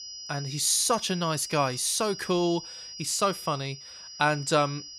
and he's such a nice guy he's so cool he's so funny and um,